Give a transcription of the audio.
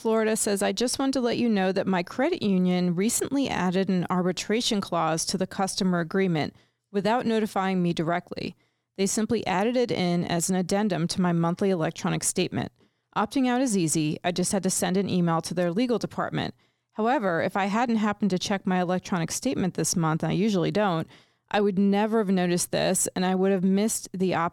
says i just want to let you know that my credit union recently added an arbitration clause to the customer agreement without notifying me directly they simply added it in as an addendum to my monthly electronic statement opting out is easy i just had to send an email to their legal department however if i hadn't happened to check my electronic statement this month and i usually don't i would never have noticed this and i would have missed the